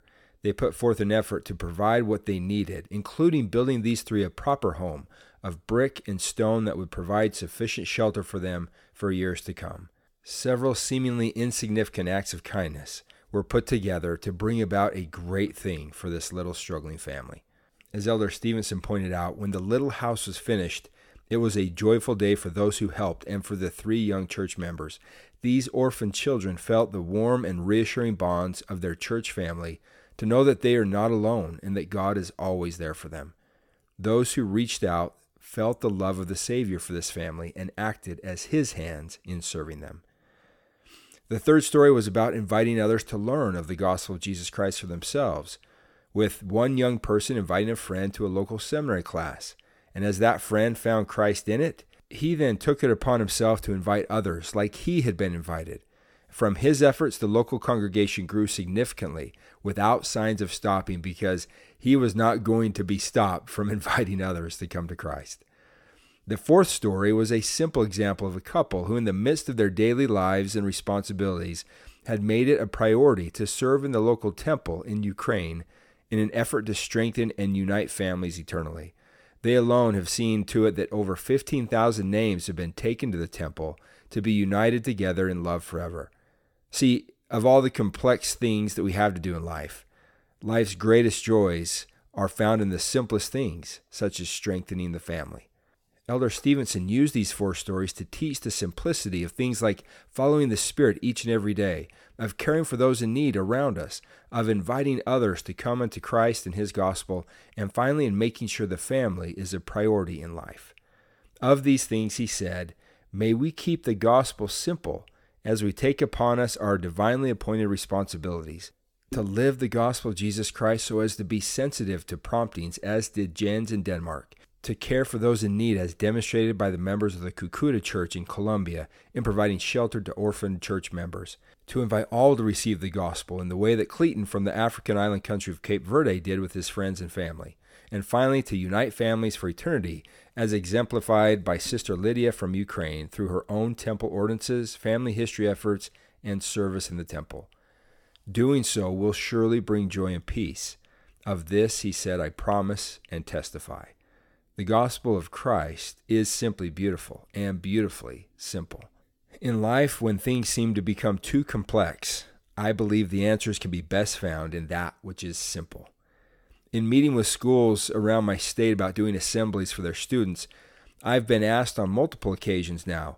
they put forth an effort to provide what they needed, including building these three a proper home of brick and stone that would provide sufficient shelter for them for years to come. Several seemingly insignificant acts of kindness were put together to bring about a great thing for this little struggling family. As Elder Stevenson pointed out, when the little house was finished, it was a joyful day for those who helped and for the three young church members. These orphan children felt the warm and reassuring bonds of their church family, to know that they are not alone and that God is always there for them. Those who reached out felt the love of the Savior for this family and acted as his hands in serving them. The third story was about inviting others to learn of the gospel of Jesus Christ for themselves, with one young person inviting a friend to a local seminary class. And as that friend found Christ in it, he then took it upon himself to invite others like he had been invited. From his efforts, the local congregation grew significantly without signs of stopping because he was not going to be stopped from inviting others to come to Christ. The fourth story was a simple example of a couple who, in the midst of their daily lives and responsibilities, had made it a priority to serve in the local temple in Ukraine in an effort to strengthen and unite families eternally. They alone have seen to it that over 15,000 names have been taken to the temple to be united together in love forever. See, of all the complex things that we have to do in life, life's greatest joys are found in the simplest things, such as strengthening the family. Elder Stevenson used these four stories to teach the simplicity of things like following the Spirit each and every day, of caring for those in need around us, of inviting others to come unto Christ and His gospel, and finally, in making sure the family is a priority in life. Of these things, he said, May we keep the gospel simple as we take upon us our divinely appointed responsibilities to live the gospel of Jesus Christ so as to be sensitive to promptings, as did Jens in Denmark. To care for those in need, as demonstrated by the members of the Cucuta Church in Colombia in providing shelter to orphaned church members; to invite all to receive the gospel in the way that Clayton from the African island country of Cape Verde did with his friends and family; and finally, to unite families for eternity, as exemplified by Sister Lydia from Ukraine through her own temple ordinances, family history efforts, and service in the temple. Doing so will surely bring joy and peace. Of this, he said, "I promise and testify." The gospel of Christ is simply beautiful and beautifully simple. In life, when things seem to become too complex, I believe the answers can be best found in that which is simple. In meeting with schools around my state about doing assemblies for their students, I've been asked on multiple occasions now